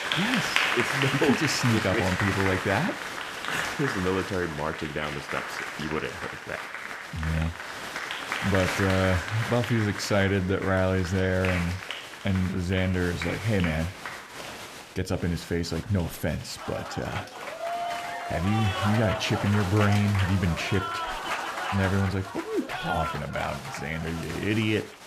Yes, it's no, you can't just sneak up on people like that. Here's the military marching down the steps. You would not heard that, yeah. But uh, Buffy's excited that Riley's there, and and Xander is like, Hey, man, gets up in his face, like, no offense, but uh, have you, you got a chip in your brain? Have you been chipped? And everyone's like, What are you talking about, Xander? You idiot